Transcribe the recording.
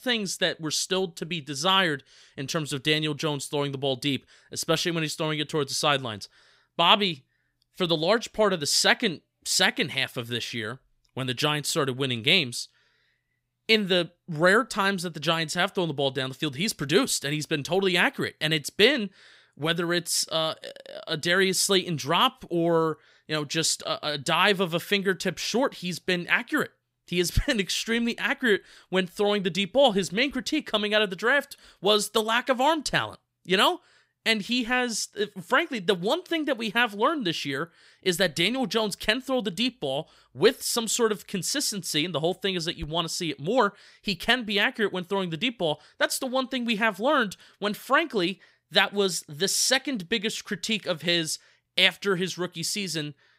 things that were still to be desired in terms of Daniel Jones throwing the ball deep, especially when he's throwing it towards the sidelines. Bobby, for the large part of the second second half of this year, when the Giants started winning games, in the rare times that the giants have thrown the ball down the field he's produced and he's been totally accurate and it's been whether it's uh, a darius slayton drop or you know just a dive of a fingertip short he's been accurate he has been extremely accurate when throwing the deep ball his main critique coming out of the draft was the lack of arm talent you know and he has, frankly, the one thing that we have learned this year is that Daniel Jones can throw the deep ball with some sort of consistency. And the whole thing is that you want to see it more. He can be accurate when throwing the deep ball. That's the one thing we have learned when, frankly, that was the second biggest critique of his after his rookie season,